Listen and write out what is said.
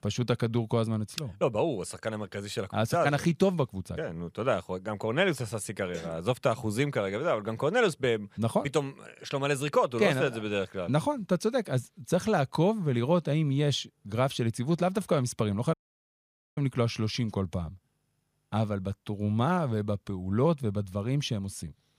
פשוט הכדור כל הזמן אצלו. לא, ברור, השחקן המרכזי של הקבוצה. השחקן ש... הכי טוב בקבוצה. כן, נו, אתה יודע, גם קורנליוס עשה סי קריירה. עזוב את האחוזים כרגע וזה, אבל גם קורנליוס, נכון? ב... פתאום יש לו מלא זריקות, כן, הוא לא עושה את זה בדרך כלל. נכון, אתה צודק. אז צריך לעקוב ולראות האם יש גרף של יציבות, לאו דווקא במספרים, לא יכולים לקלוע 30 כל פעם. אבל בתרומה ובפעולות ובדברים שהם עושים.